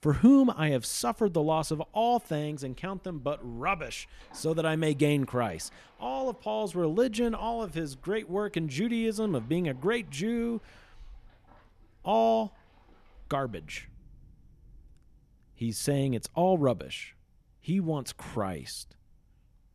for whom I have suffered the loss of all things and count them but rubbish so that I may gain Christ. All of Paul's religion, all of his great work in Judaism of being a great Jew, all garbage. He's saying it's all rubbish. He wants Christ.